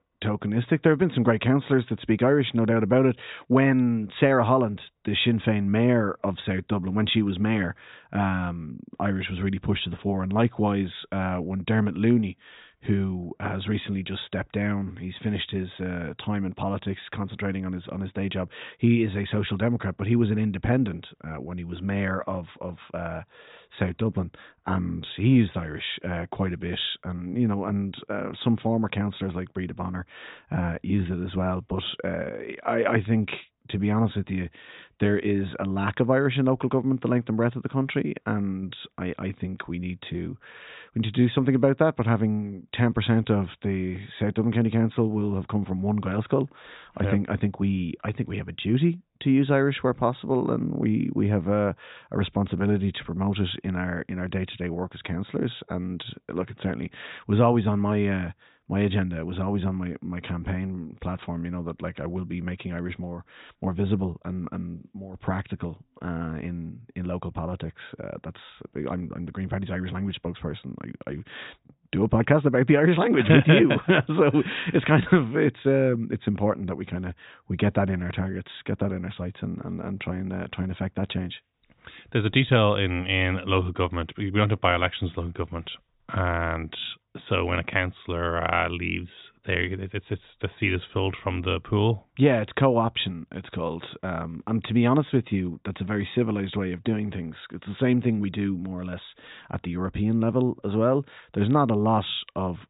Tokenistic. There have been some great councillors that speak Irish, no doubt about it. When Sarah Holland, the Sinn Féin mayor of South Dublin, when she was mayor, um, Irish was really pushed to the fore. And likewise, uh, when Dermot Looney. Who has recently just stepped down? He's finished his uh, time in politics, concentrating on his on his day job. He is a social democrat, but he was an independent uh, when he was mayor of of uh, South Dublin, and he used the Irish uh, quite a bit. And you know, and uh, some former councillors like breida Bonner uh, used it as well. But uh, I I think. To be honest with you, there is a lack of Irish in local government, the length and breadth of the country, and I, I think we need to we need to do something about that. But having ten percent of the South Dublin County Council will have come from one Gaelic school, yeah. I think. I think we I think we have a duty to use Irish where possible, and we we have a, a responsibility to promote it in our in our day to day work as councillors. And look, it certainly was always on my. Uh, my agenda was always on my my campaign platform you know that like i will be making irish more more visible and, and more practical uh, in, in local politics uh, that's I'm, I'm the green party's irish language spokesperson I, I do a podcast about the irish language with you so it's kind of it's um, it's important that we kind of we get that in our targets get that in our sights and and try and try and effect uh, that change there's a detail in in local government we don't have by-elections local government and so when a councilor uh, leaves there it's, it's, the seat is filled from the pool. Yeah, it's co-option it's called um, and to be honest with you, that's a very civilized way of doing things. It's the same thing we do more or less at the European level as well. there's not a lot of,